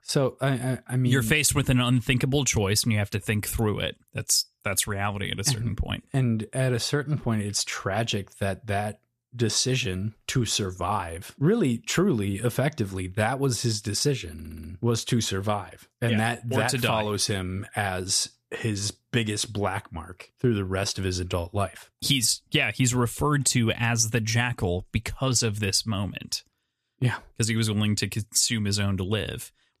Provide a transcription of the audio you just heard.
So I, I, I mean, you're faced with an unthinkable choice, and you have to think through it. That's that's reality at a certain and, point. And at a certain point, it's tragic that that decision to survive, really, truly, effectively, that was his decision, was to survive, and yeah, that that follows die. him as. His biggest black mark through the rest of his adult life. He's yeah, he's referred to as the jackal because of this moment. Yeah, because he was willing to consume his own to live,